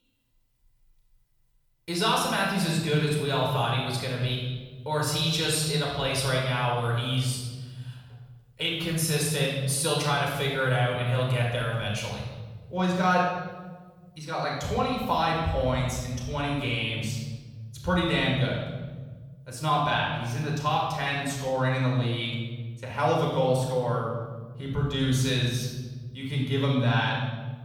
is austin awesome matthews as good as we all thought he was going to be or is he just in a place right now where he's inconsistent still trying to figure it out and he'll get there eventually well he's got he's got like 25 points in 20 games it's pretty damn good that's not bad he's in the top 10 and scoring in the league a hell of a goal scorer. He produces. You can give him that.